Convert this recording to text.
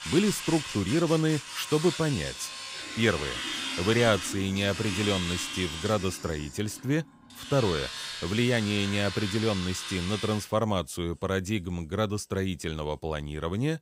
были структурированы, чтобы понять. Первое. Вариации неопределенности в градостроительстве. Второе. Влияние неопределенности на трансформацию парадигм градостроительного планирования.